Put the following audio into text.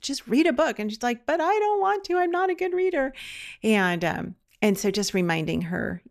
just read a book and she's like but i don't want to i'm not a good reader and um and so just reminding her